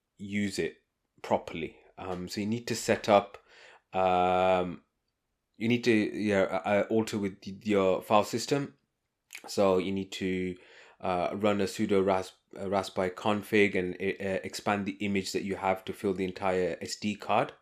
use it properly. Um, so you need to set up. Um, you need to yeah you know, uh, alter with your file system. So you need to uh, run a sudo rasp by config and uh, expand the image that you have to fill the entire SD card.